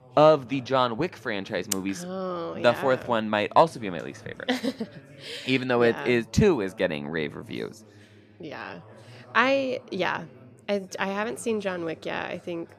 of the John Wick franchise movies. Oh, the yeah. fourth one might also be my least favorite, even though it yeah. is two is getting rave reviews. Yeah, I yeah, I I haven't seen John Wick yet. I think